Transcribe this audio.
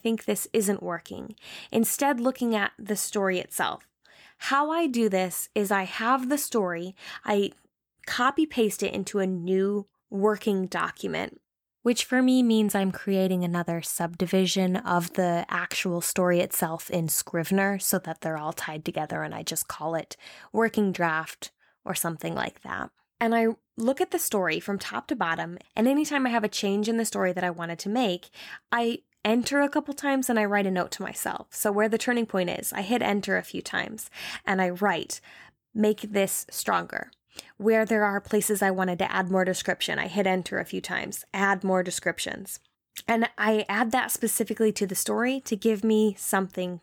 think this isn't working. Instead, looking at the story itself. How I do this is I have the story, I copy paste it into a new working document, which for me means I'm creating another subdivision of the actual story itself in Scrivener so that they're all tied together and I just call it working draft or something like that. And I look at the story from top to bottom, and anytime I have a change in the story that I wanted to make, I Enter a couple times and I write a note to myself. So, where the turning point is, I hit enter a few times and I write, make this stronger. Where there are places I wanted to add more description, I hit enter a few times, add more descriptions. And I add that specifically to the story to give me something